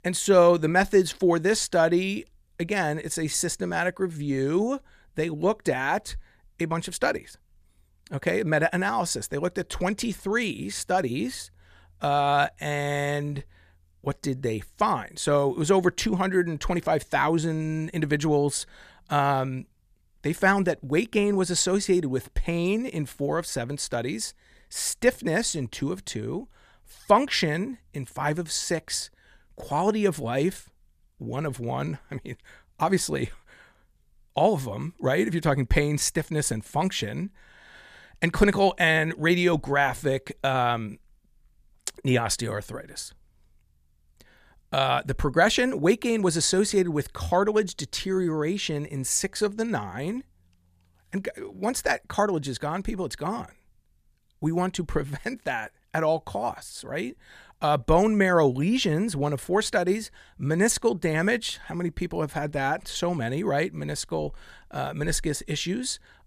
And so, the methods for this study again, it's a systematic review. They looked at a bunch of studies, okay, a meta analysis. They looked at 23 studies, uh, and what did they find? So, it was over 225,000 individuals. Um, they found that weight gain was associated with pain in four of seven studies stiffness in two of two function in five of six quality of life one of one i mean obviously all of them right if you're talking pain stiffness and function and clinical and radiographic um, knee osteoarthritis uh, the progression weight gain was associated with cartilage deterioration in six of the nine. And once that cartilage is gone, people, it's gone. We want to prevent that at all costs, right? Uh, bone marrow lesions, one of four studies. Meniscal damage, how many people have had that? So many, right? Meniscal uh, meniscus issues,